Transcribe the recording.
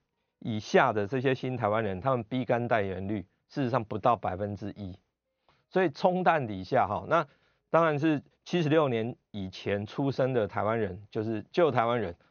以下的这些新台湾人，他们 B 肝代言率。事实上不到百分之一，所以冲淡底下哈，那当然是七十六年以前出生的台湾人，就是旧台湾人